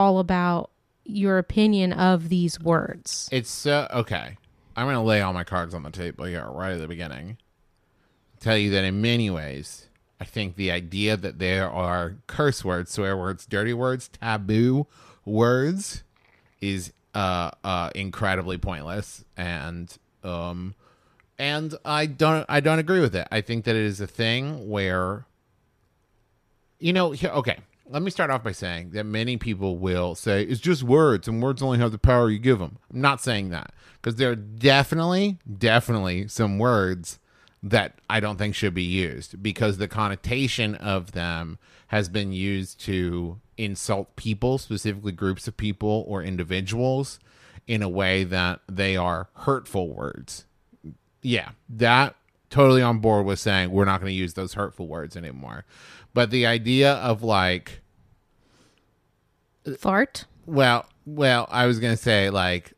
about your opinion of these words. It's uh, okay. I'm gonna lay all my cards on the table here right at the beginning. I'll tell you that in many ways. I think the idea that there are curse words, swear words, dirty words, taboo words is uh, uh incredibly pointless and um and I don't I don't agree with it. I think that it is a thing where you know okay, let me start off by saying that many people will say it's just words and words only have the power you give them. I'm not saying that because there're definitely definitely some words that i don't think should be used because the connotation of them has been used to insult people specifically groups of people or individuals in a way that they are hurtful words yeah that totally on board with saying we're not going to use those hurtful words anymore but the idea of like fart well well i was going to say like